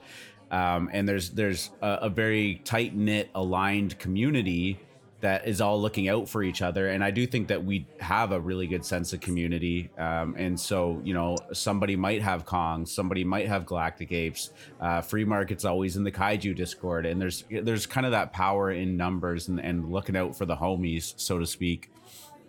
Um, and there's there's a, a very tight knit aligned community that is all looking out for each other, and I do think that we have a really good sense of community. Um, and so, you know, somebody might have Kong, somebody might have Galactic Apes, uh, free markets always in the Kaiju Discord, and there's there's kind of that power in numbers and, and looking out for the homies, so to speak, uh,